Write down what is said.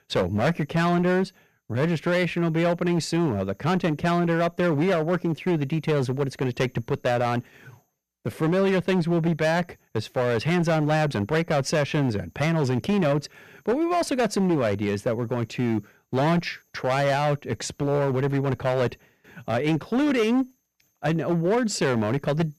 So mark your calendars. Registration will be opening soon. We'll have the content calendar up there. We are working through the details of what it's going to take to put that on. The familiar things will be back as far as hands on labs and breakout sessions and panels and keynotes. But we've also got some new ideas that we're going to. Launch, try out, explore, whatever you want to call it, uh, including an award ceremony called the